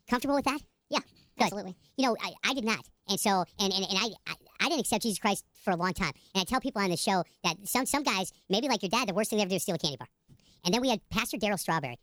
comfortable with that yeah absolutely Good. you know I, I did not and so and, and, and I, I I didn't accept jesus christ for a long time and i tell people on this show that some, some guys maybe like your dad the worst thing they ever do is steal a candy bar and then we had pastor daryl strawberry